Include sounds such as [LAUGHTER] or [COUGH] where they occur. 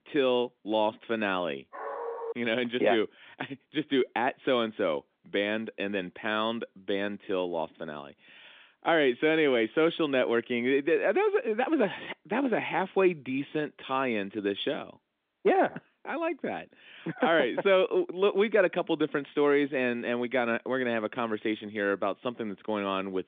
lost finale you know and just yeah. do just do at so and so band and then pound band till lost finale all right so anyway social networking that was a, that was a that was a halfway decent tie in to the show yeah I like that. All [LAUGHS] right, so look, we've got a couple different stories, and, and we got we're gonna have a conversation here about something that's going on